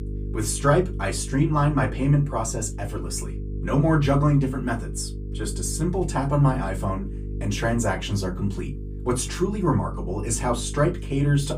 With Stripe, I streamlined my payment process effortlessly. No more juggling different methods. Just a simple tap on my iPhone, and transactions are complete. What's truly remarkable is how Stripe caters to